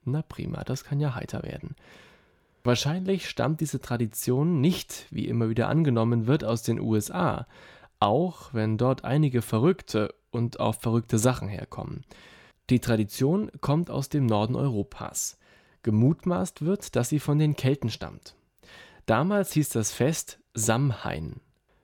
Na prima, das kann ja heiter werden. Wahrscheinlich stammt diese Tradition nicht, wie immer wieder angenommen wird aus den USA, auch wenn dort einige Verrückte und auf verrückte Sachen herkommen. Die Tradition kommt aus dem Norden Europas. Gemutmaßt wird, dass sie von den Kelten stammt. Damals hieß das Fest Samhain.